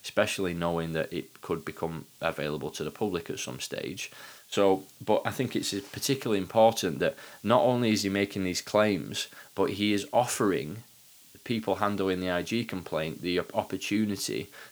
especially knowing that it could become available to the public at some stage. So, but I think it's particularly important that not only is he making these claims, but he is offering the people handling the IG complaint the opportunity